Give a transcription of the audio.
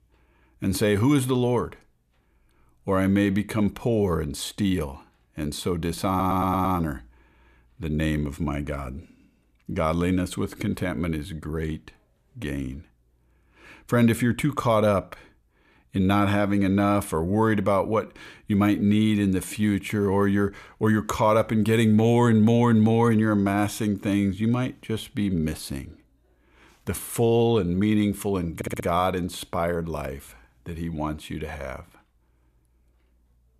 and say, Who is the Lord? Or I may become poor and steal and so dishonor the name of my God. Godliness with contentment is great gain. Friend, if you're too caught up, and not having enough, or worried about what you might need in the future, or you're, or you're caught up in getting more and more and more, and you're amassing things, you might just be missing the full and meaningful and God inspired life that He wants you to have.